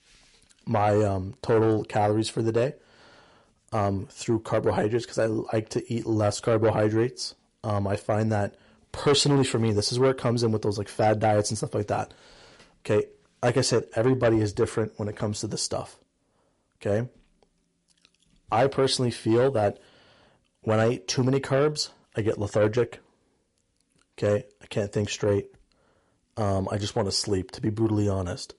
my um, total calories for the day um, through carbohydrates because I like to eat less carbohydrates. Um, I find that personally for me, this is where it comes in with those like fad diets and stuff like that. Okay. Like I said, everybody is different when it comes to this stuff. Okay. I personally feel that when I eat too many carbs, I get lethargic. Okay. I can't think straight. Um, I just want to sleep, to be brutally honest.